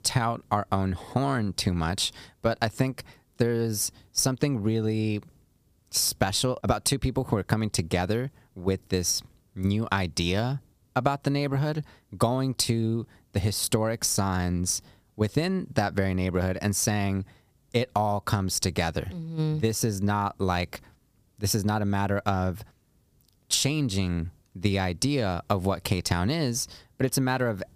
tout our own horn too much, but I think there's something really special about two people who are coming together with this new idea about the neighborhood, going to the historic signs within that very neighborhood and saying it all comes together mm-hmm. this is not like this is not a matter of changing the idea of what k-town is but it's a matter of